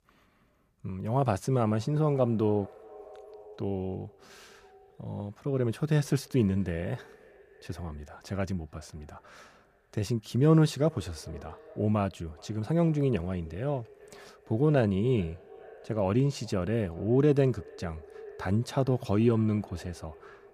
음, 영화 봤으면 아마 신소원 감독 또 어, 프로그램에 초대했을 수도 있는데 죄송합니다. 제가 아직 못 봤습니다. 대신 김현우씨가 보셨습니다. 오마주 지금 상영 중인 영화인데요. 보고 나니 제가 어린 시절에 오래된 극장 단차도 거의 없는 곳에서